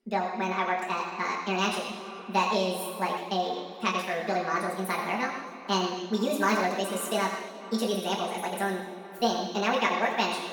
built when I worked at uh, Internachi, that is like a package for building modules inside of Laravel. And we used modular to basically spin up. Each of these examples as like its own thing, and now we've got Workbench